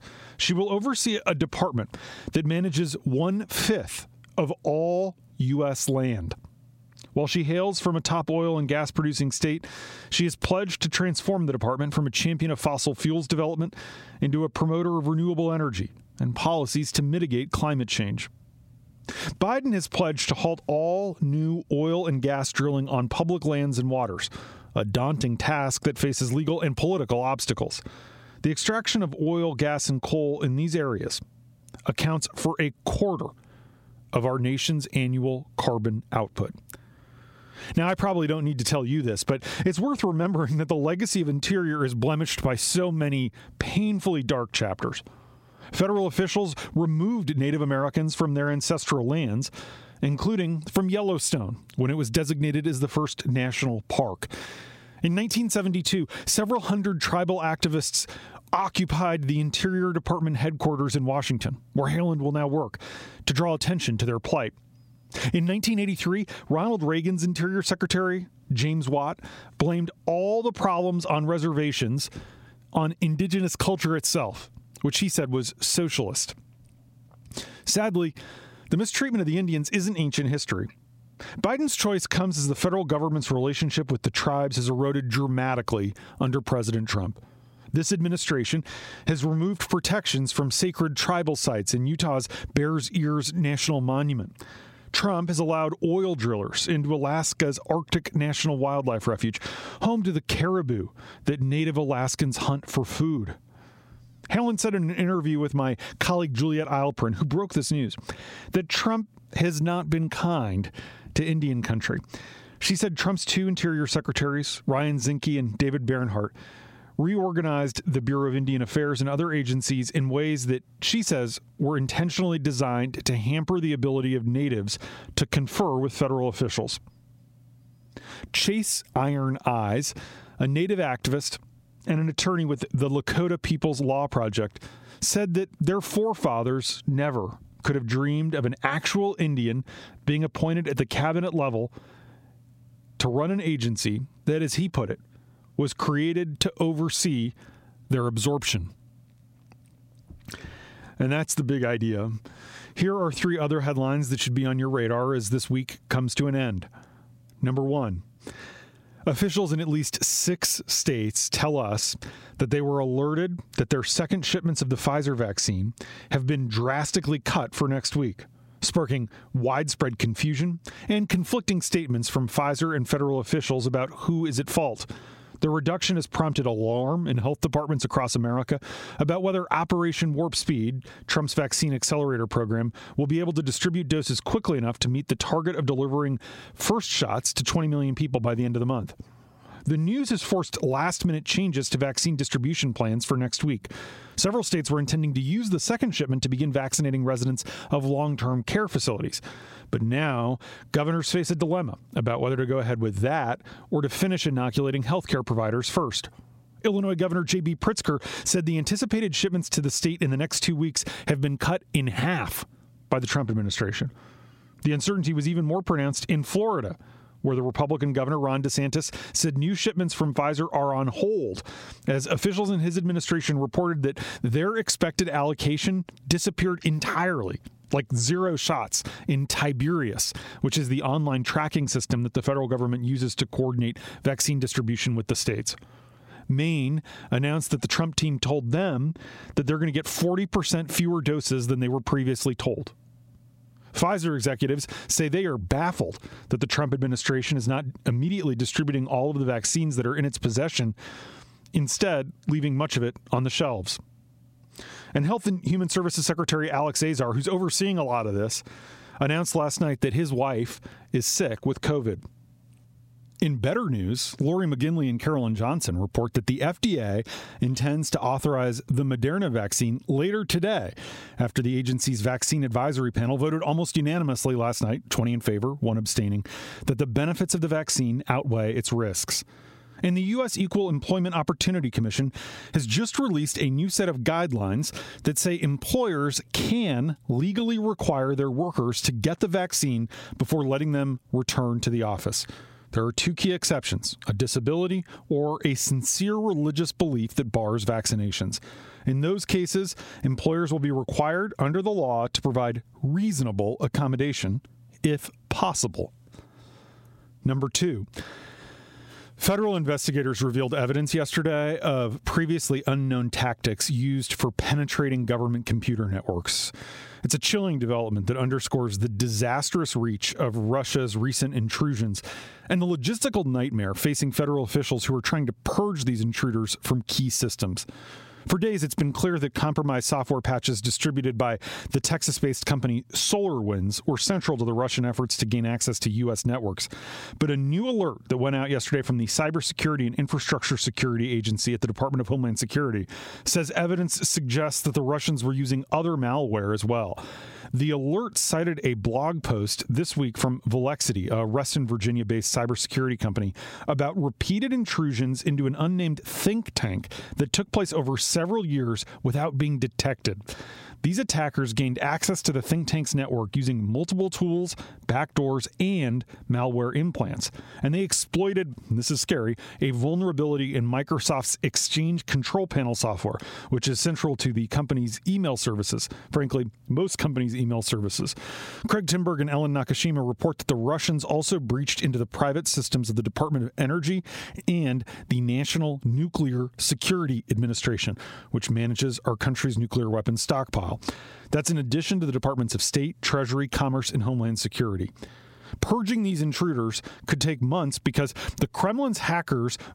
she will oversee a department that manages one fifth of all U.S. land. While she hails from a top oil and gas producing state, she is pledged to transform the department from a champion of fossil fuels development into a promoter of renewable energy and policies to mitigate climate change. Biden has pledged to halt all new oil and gas drilling on public lands and waters, a daunting task that faces legal and political obstacles. The extraction of oil, gas and coal in these areas accounts for a quarter of our nation's annual carbon output. Now, I probably don't need to tell you this, but it's worth remembering that the legacy of Interior is blemished by so many painfully dark chapters. Federal officials removed Native Americans from their ancestral lands, including from Yellowstone, when it was designated as the first national park. In 1972, several hundred tribal activists occupied the Interior Department headquarters in Washington, where Haland will now work, to draw attention to their plight. In 1983, Ronald Reagan's Interior Secretary, James Watt, blamed all the problems on reservations on indigenous culture itself, which he said was socialist. Sadly, the mistreatment of the Indians isn't ancient history. Biden's choice comes as the federal government's relationship with the tribes has eroded dramatically under President Trump. This administration has removed protections from sacred tribal sites in Utah's Bears Ears National Monument. Trump has allowed oil drillers into Alaska's Arctic National Wildlife Refuge, home to the caribou that native Alaskans hunt for food. Helen said in an interview with my colleague Juliette Eilprin, who broke this news, that Trump has not been kind to Indian country. She said Trump's two Interior Secretaries, Ryan Zinke and David Bernhardt, reorganized the Bureau of Indian Affairs and other agencies in ways that she says were intentionally designed to hamper the ability of natives to confer with federal officials. Chase Iron Eyes, a native activist and an attorney with the Lakota People's Law Project, said that their forefathers never could have dreamed of an actual Indian being appointed at the cabinet level to run an agency that, as he put it, was created to oversee their absorption. And that's the big idea. Here are three other headlines that should be on your radar as this week comes to an end. Number one, officials in at least six states tell us that they were alerted that their second shipments of the Pfizer vaccine have been drastically cut for next week, sparking widespread confusion and conflicting statements from Pfizer and federal officials about who is at fault. The reduction has prompted alarm in health departments across America about whether Operation Warp Speed, Trump's vaccine accelerator program, will be able to distribute doses quickly enough to meet the target of delivering first shots to 20 million people by the end of the month. The news has forced last minute changes to vaccine distribution plans for next week. Several states were intending to use the second shipment to begin vaccinating residents of long term care facilities. But now, governors face a dilemma about whether to go ahead with that. Or to finish inoculating health care providers first. Illinois Governor J.B. Pritzker said the anticipated shipments to the state in the next two weeks have been cut in half by the Trump administration. The uncertainty was even more pronounced in Florida, where the Republican Governor Ron DeSantis said new shipments from Pfizer are on hold, as officials in his administration reported that their expected allocation disappeared entirely, like zero shots in Tiberias. Which is the online tracking system that the federal government uses to coordinate vaccine distribution with the states? Maine announced that the Trump team told them that they're going to get 40% fewer doses than they were previously told. Pfizer executives say they are baffled that the Trump administration is not immediately distributing all of the vaccines that are in its possession, instead, leaving much of it on the shelves. And Health and Human Services Secretary Alex Azar, who's overseeing a lot of this, Announced last night that his wife is sick with COVID. In better news, Lori McGinley and Carolyn Johnson report that the FDA intends to authorize the Moderna vaccine later today after the agency's vaccine advisory panel voted almost unanimously last night 20 in favor, one abstaining that the benefits of the vaccine outweigh its risks. And the U.S. Equal Employment Opportunity Commission has just released a new set of guidelines that say employers can legally require their workers to get the vaccine before letting them return to the office. There are two key exceptions a disability or a sincere religious belief that bars vaccinations. In those cases, employers will be required under the law to provide reasonable accommodation if possible. Number two. Federal investigators revealed evidence yesterday of previously unknown tactics used for penetrating government computer networks. It's a chilling development that underscores the disastrous reach of Russia's recent intrusions and the logistical nightmare facing federal officials who are trying to purge these intruders from key systems. For days, it's been clear that compromised software patches distributed by the Texas based company SolarWinds were central to the Russian efforts to gain access to U.S. networks. But a new alert that went out yesterday from the Cybersecurity and Infrastructure Security Agency at the Department of Homeland Security says evidence suggests that the Russians were using other malware as well. The alert cited a blog post this week from Velexity, a Reston, Virginia based cybersecurity company, about repeated intrusions into an unnamed think tank that took place over several years without being detected. These attackers gained access to the think tank's network using multiple tools backdoors and malware implants. and they exploited, and this is scary, a vulnerability in Microsoft's exchange control panel software, which is central to the company's email services. Frankly, most companies email services. Craig Timberg and Ellen Nakashima report that the Russians also breached into the private systems of the Department of Energy and the National Nuclear Security Administration, which manages our country's nuclear weapons stockpile. That's in addition to the departments of state, treasury, commerce, and homeland security. Purging these intruders could take months because the Kremlin's hackers